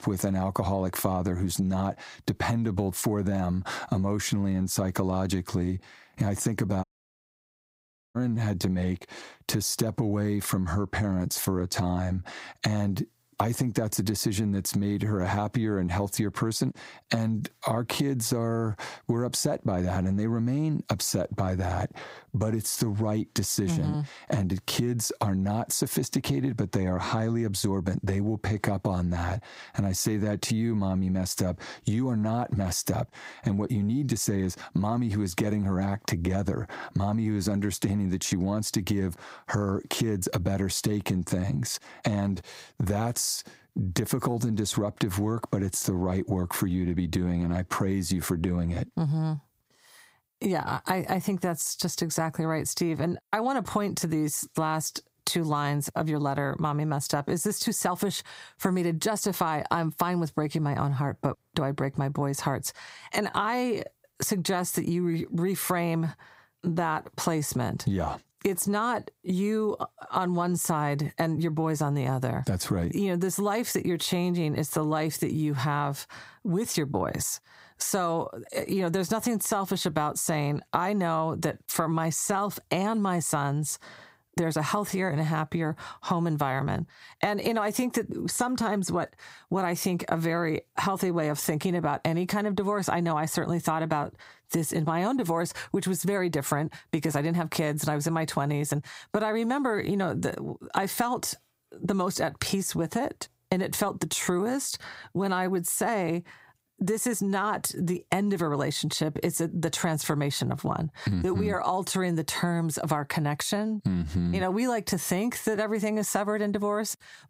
with an alcoholic father who's not dependable for them emotionally and psychologically. And I think about Erin had to make to step away from her parents for a time and I think that's a decision that's made her a happier and healthier person and our kids are we're upset by that and they remain upset by that but it's the right decision mm-hmm. and kids are not sophisticated but they are highly absorbent they will pick up on that and I say that to you mommy messed up you are not messed up and what you need to say is mommy who is getting her act together mommy who is understanding that she wants to give her kids a better stake in things and that's difficult and disruptive work, but it's the right work for you to be doing. And I praise you for doing it. Mm-hmm. Yeah, I, I think that's just exactly right, Steve. And I want to point to these last two lines of your letter, Mommy Messed Up. Is this too selfish for me to justify? I'm fine with breaking my own heart, but do I break my boys' hearts? And I suggest that you re- reframe that placement. Yeah. It's not you on one side and your boys on the other that's right you know this life that you're changing is the life that you have with your boys so you know there's nothing selfish about saying i know that for myself and my sons there's a healthier and a happier home environment and you know i think that sometimes what what i think a very healthy way of thinking about any kind of divorce i know i certainly thought about this in my own divorce which was very different because i didn't have kids and i was in my 20s and but i remember you know that i felt the most at peace with it and it felt the truest when i would say this is not the end of a relationship it's a, the transformation of one mm-hmm. that we are altering the terms of our connection mm-hmm. you know we like to think that everything is severed in divorce